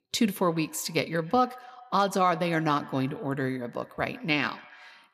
Two to four weeks to get your book. Odds are they are not going to order your book right now.